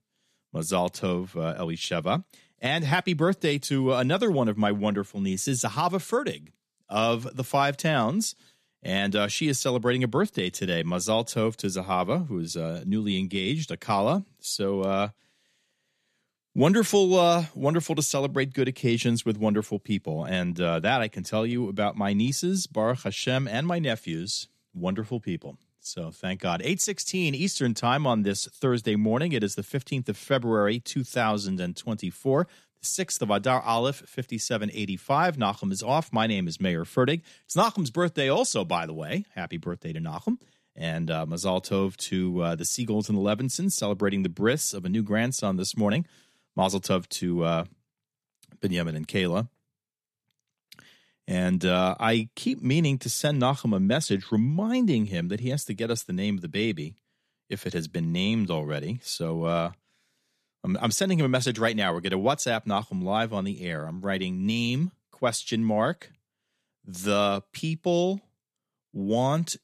Mazaltov uh, Elisheva. And happy birthday to another one of my wonderful nieces, Zahava Fertig of the Five Towns. And uh, she is celebrating a birthday today. Mazal tov to Zahava, who is uh, newly engaged, Akala. So uh, wonderful, uh, wonderful to celebrate good occasions with wonderful people. And uh, that I can tell you about my nieces Baruch Hashem and my nephews. Wonderful people. So thank God. Eight sixteen Eastern Time on this Thursday morning. It is the fifteenth of February, two thousand and twenty-four. 6th of adar Aleph, 5785 nachum is off my name is mayor Fertig. it's nachum's birthday also by the way happy birthday to nachum and uh, mazaltov to uh, the seagulls and the levinsons celebrating the bris of a new grandson this morning mazaltov to uh, benjamin and kayla and uh, i keep meaning to send nachum a message reminding him that he has to get us the name of the baby if it has been named already so uh, I'm sending him a message right now. We're get a whatsapp knock him live on the air. I'm writing name question mark. The people want